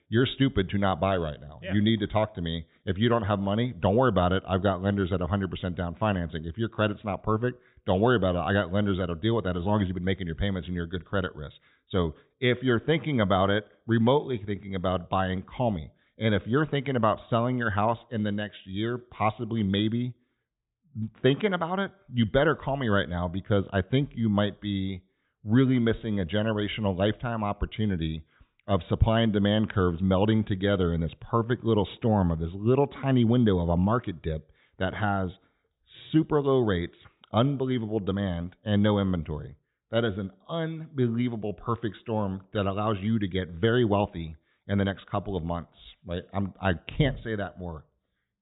You're stupid to not buy right now. Yeah. You need to talk to me. If you don't have money, don't worry about it. I've got lenders at 100% down financing. If your credit's not perfect, don't worry about it. I got lenders that'll deal with that as long as you've been making your payments and you're a good credit risk. So if you're thinking about it, remotely thinking about buying, call me. And if you're thinking about selling your house in the next year, possibly maybe thinking about it, you better call me right now because I think you might be. Really missing a generational lifetime opportunity of supply and demand curves melding together in this perfect little storm of this little tiny window of a market dip that has super low rates, unbelievable demand, and no inventory. That is an unbelievable perfect storm that allows you to get very wealthy in the next couple of months, right? I'm, I can't say that more